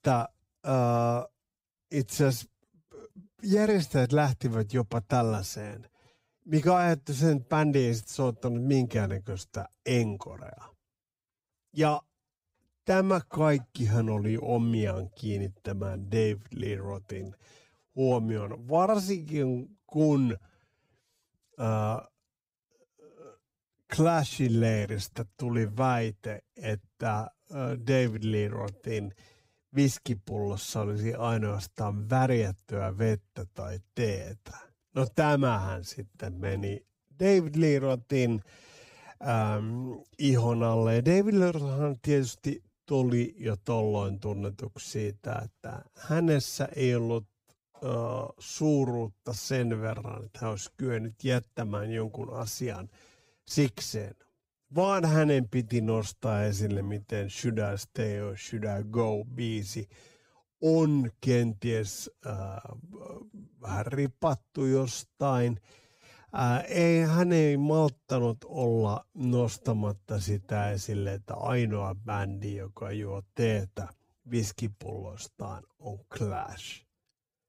uh, itse asiassa Järjestäjät lähtivät jopa tällaiseen, mikä aiheutti sen, että bändi ei soittanut minkäännäköistä enkorea. Ja tämä kaikkihan oli omiaan kiinnittämään David Lirotin huomioon, varsinkin kun äh, Clashin leiristä tuli väite, että äh, David Lirotin viskipullossa olisi ainoastaan värjättyä vettä tai teetä. No tämähän sitten meni David Lirotin äh, ihon alle. Ja David Lirothan tietysti tuli jo tolloin tunnetuksi siitä, että hänessä ei ollut suuruutta sen verran, että hän olisi kyennyt jättämään jonkun asian sikseen. Vaan hänen piti nostaa esille, miten Should I Stay or Should I Go biisi on kenties uh, vähän ripattu jostain. Uh, ei, hän ei malttanut olla nostamatta sitä esille, että ainoa bändi, joka juo teetä viskipulloistaan, on Clash.